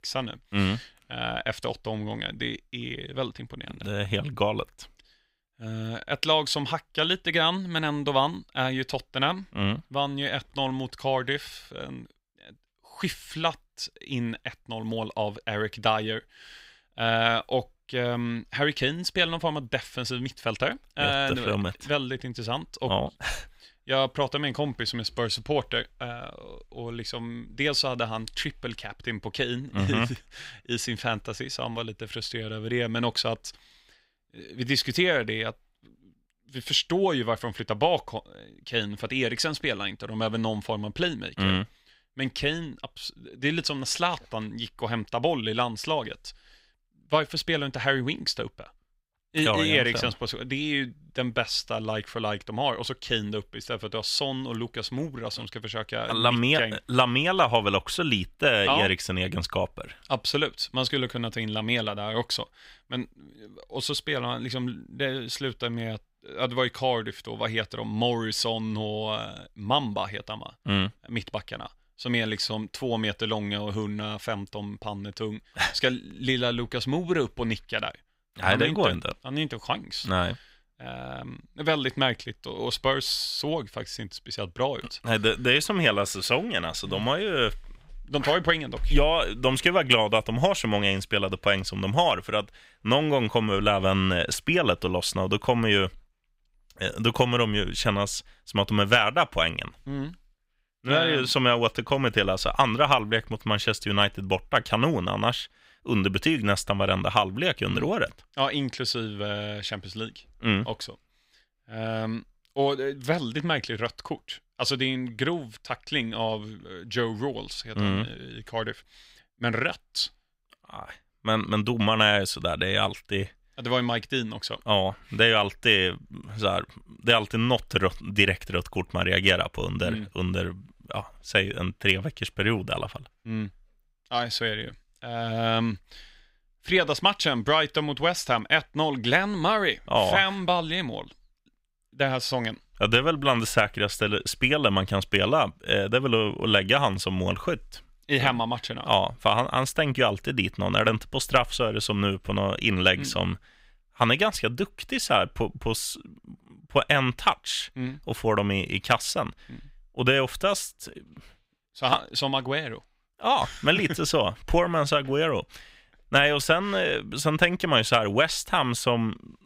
nu? Mm. Äh, efter åtta omgångar, det är väldigt imponerande. Det är helt galet. Äh, ett lag som hackar lite grann, men ändå vann, är ju Tottenham. Mm. Vann ju 1-0 mot Cardiff. En, ett skifflat in 1-0 mål av Eric Dyer. Uh, och um, Harry Kane spelar någon form av defensiv mittfältare. Uh, väldigt intressant. Och ja. Jag pratade med en kompis som är supporter uh, och liksom dels så hade han triple captain på Kane mm-hmm. i, i sin fantasy så han var lite frustrerad över det men också att vi diskuterade det att vi förstår ju varför de flyttar bak Kane för att Eriksen spelar inte och de är väl någon form av playmaker. Mm. Men Kane, det är lite som när slatan gick och hämtade boll i landslaget. Varför spelar inte Harry Winks där uppe? I, ja, i Eriksens position? Det är ju den bästa like for like de har. Och så Kane där uppe istället för att det har Son och Lukas Mora som ska försöka. Lame- Lamela har väl också lite Eriksen-egenskaper? Ja. Absolut, man skulle kunna ta in Lamela där också. Men, och så spelar man, liksom, det slutar med, det var i Cardiff då, vad heter de? Morrison och Mamba heter han mm. Mittbackarna. Som är liksom två meter långa och hundrafemton femton pannetung. Ska lilla Lukas upp och nicka där? Nej, de det inte, går inte. Han är inte en chans. Nej. Det ähm, är väldigt märkligt och Spurs såg faktiskt inte speciellt bra ut. Nej, det, det är som hela säsongen. Alltså. De, har ju... de tar ju poängen dock. Ja, de ska ju vara glada att de har så många inspelade poäng som de har. För att någon gång kommer även spelet att lossna. Och då kommer, ju, då kommer de ju kännas som att de är värda poängen. Mm. Nu är det ju som jag återkommer till, alltså andra halvlek mot Manchester United borta, kanon annars underbetyg nästan varenda halvlek under året. Mm. Ja, inklusive Champions League mm. också. Um, och väldigt märkligt rött kort. Alltså det är en grov tackling av Joe Rawls heter mm. han, i Cardiff. Men rött? Nej, men, men domarna är sådär, det är alltid... Det var ju Mike Dean också. Ja, det är ju alltid så här, Det är alltid något rött, direkt rött kort man reagerar på under, mm. under, ja, säg en tre veckors period i alla fall. Mm. Ja, så är det ju. Ehm, fredagsmatchen, Brighton mot West Ham, 1-0 Glenn Murray. Ja. Fem baljemål den här säsongen. Ja, det är väl bland det säkraste spelet man kan spela. Det är väl att, att lägga han som målskytt. I hemmamatcherna? Ja, för han, han stänker ju alltid dit någon. Är det inte på straff så är det som nu på något inlägg mm. som han är ganska duktig så här på, på, på en touch mm. och får dem i, i kassen. Mm. Och det är oftast... Så han, som Aguero? Han, ja, men lite så. Poormans Aguero. Nej, och sen, sen tänker man ju så här West Ham som,